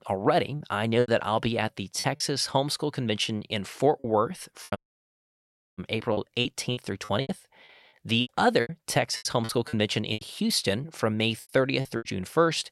already I know that I'll be at the Texas Homeschool Convention in Fort Worth from April 18th through 20th, the other Texas Homeschool Convention in Houston from May 30th through June 1st,